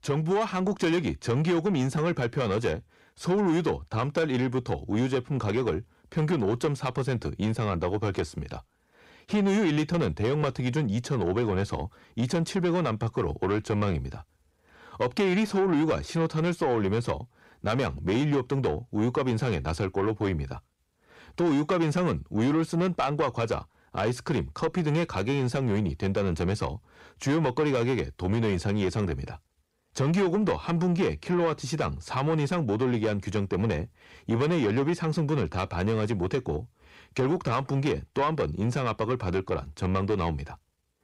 정부와 한국전력이 전기요금 인상을 발표한 어제 서울우유도 다음 달 1일부터 우유 제품 가격을 평균 5.4% 인상한다고 밝혔습니다. 흰 우유 1리터는 대형마트 기준 2,500원에서 2,700원 안팎으로 오를 전망입니다. 업계 1위 서울 우유가 신호탄을 쏘아 올리면서 남양 메일유업 등도 우유값 인상에 나설 걸로 보입니다. 또 우유값 인상은 우유를 쓰는 빵과 과자, 아이스크림, 커피 등의 가격 인상 요인이 된다는 점에서 주요 먹거리 가격에 도미노 인상이 예상됩니다. 전기요금도 한 분기에 킬로와트시당 3원 이상 못 올리게 한 규정 때문에 이번에 연료비 상승분을 다 반영하지 못했고 결국 다음 분기에 또한번 인상 압박을 받을 거란 전망도 나옵니다.